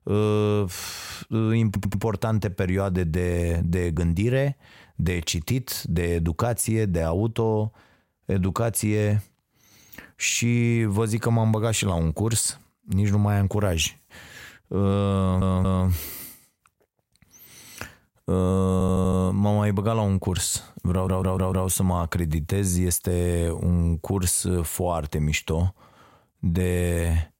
uh, importante perioade de, de gândire, de citit, de educație, de auto educație și vă zic că m-am băgat și la un curs, nici nu mai am curaj. Uh m-am mai băgat la un curs. Vreau să mă acreditez. Este un curs foarte mișto de